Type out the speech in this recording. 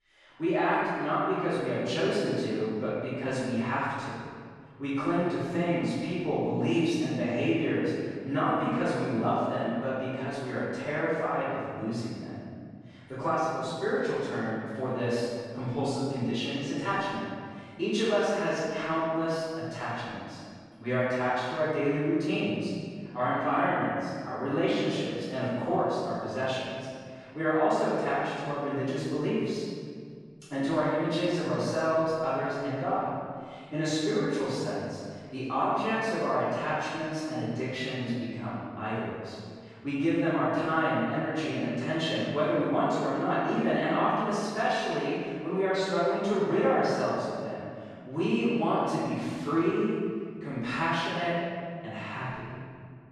We act not because we have chosen to, but because we have to. We cling to things, people, beliefs, and behaviors, not because we love them, but because we are terrified of losing them. The classical spiritual term for this compulsive condition is attachment. Each of us has countless attachments. We are attached to our daily routines, our environments, our relationships, and of course, our possessions. We are also attached to our religious beliefs. And to our images of ourselves, others, and God. In a spiritual sense, the objects of our attachments and addictions become idols. We give them our time, energy, and attention, whether we want to or not, even and often especially when we are struggling to rid ourselves of them. We want to be free, compassionate, and happy.